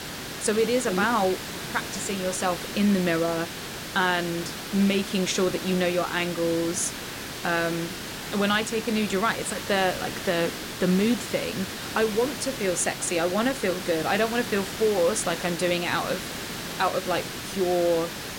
So it is about practicing yourself in the mirror and making sure that you know your angles. Um, when I take a nude, you're right. It's like the, like the, the mood thing. I want to feel sexy. I want to feel good. I don't want to feel forced, like I'm doing it out of, out of like pure.